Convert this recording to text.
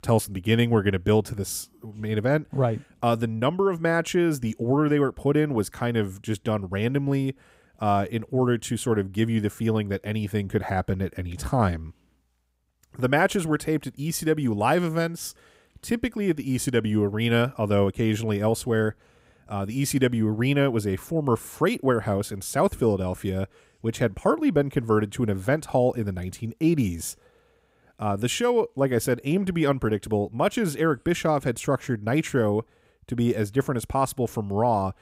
tell us in the beginning we're going to build to this main event. Right. Uh, the number of matches, the order they were put in, was kind of just done randomly. Uh, in order to sort of give you the feeling that anything could happen at any time, the matches were taped at ECW live events, typically at the ECW Arena, although occasionally elsewhere. Uh, the ECW Arena was a former freight warehouse in South Philadelphia, which had partly been converted to an event hall in the 1980s. Uh, the show, like I said, aimed to be unpredictable, much as Eric Bischoff had structured Nitro. To be as different as possible from Raw,